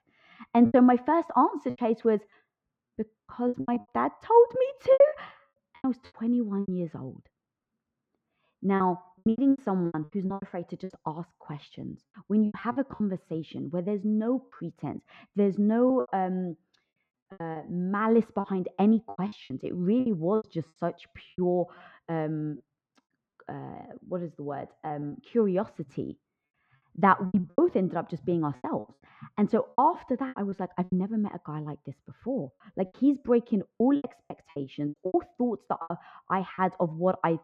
And so my first answer, Chase, was because my dad told me to. And I was 21 years old. Now, meeting someone who's not afraid to just ask questions, when you have a conversation where there's no pretense, there's no um, uh, malice behind any questions, it really was just such pure. Um, uh, what is the word um, curiosity that we both ended up just being ourselves and so after that i was like i've never met a guy like this before like he's breaking all expectations all thoughts that I, I had of what i